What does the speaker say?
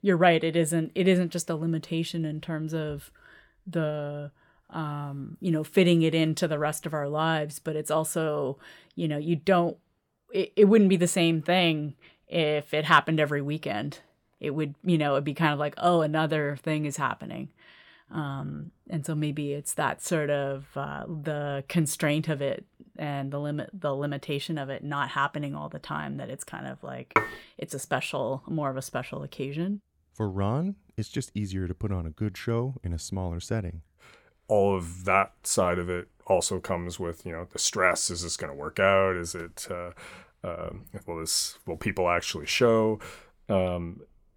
You're right. It isn't. It isn't just a limitation in terms of the um, you know fitting it into the rest of our lives, but it's also you know you don't. It, it wouldn't be the same thing if it happened every weekend. It would you know it'd be kind of like oh another thing is happening, um, and so maybe it's that sort of uh, the constraint of it. And the limit, the limitation of it not happening all the time—that it's kind of like, it's a special, more of a special occasion. For Ron, it's just easier to put on a good show in a smaller setting. All of that side of it also comes with, you know, the stress—is this going to work out? Is it, uh, uh, well, this—will people actually show? Um,